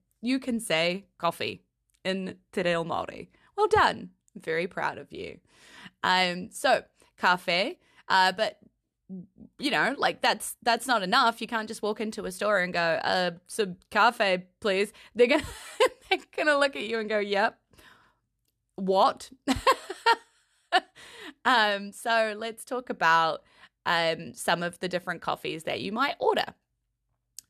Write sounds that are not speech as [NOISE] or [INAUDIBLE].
You can say coffee in Te Reo Māori. Well done very proud of you. Um so cafe. Uh, but you know, like that's that's not enough. You can't just walk into a store and go, uh, some cafe, please. They're gonna [LAUGHS] they're gonna look at you and go, yep. What? [LAUGHS] um, so let's talk about um, some of the different coffees that you might order.